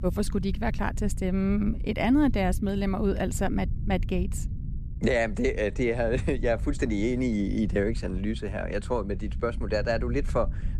skulle de ikke være klar til at stemme et andet af deres medlemmer ud, altså Matt, Matt Gates? Ja, det, det, er, jeg er fuldstændig enig i, i Derricks analyse her. Jeg tror, med dit spørgsmål der, der er du lidt for,